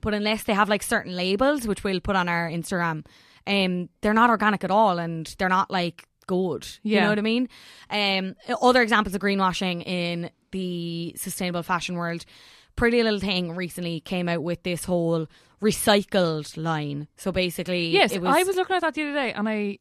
but unless they have like certain labels which we'll put on our Instagram um they're not organic at all and they're not like good yeah. you know what i mean um other examples of greenwashing in the sustainable fashion world pretty little thing recently came out with this whole Recycled line. So basically, yes, it was... I was looking at that the other day, and I,